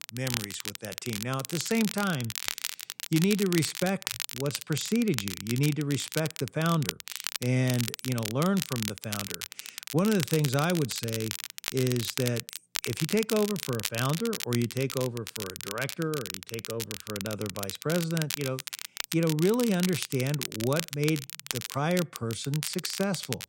memories with that team. Now, at the same time, you need to respect what's preceded you. You need to respect the founder and, you know, learn from the founder. One of the things I would say is that if you take over for a founder or you take over for a director or you take over for another vice president, you know, you know really understand what made the prior person successful.